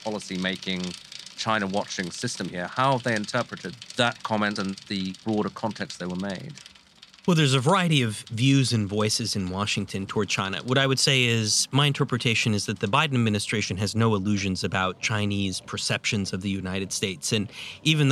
making, China watching system here. How have they interpreted that comment and the broader context they were made? Well there's a variety of views and voices in Washington toward China. What I would say is my interpretation is that the Biden administration has no illusions about Chinese perceptions of the United States and even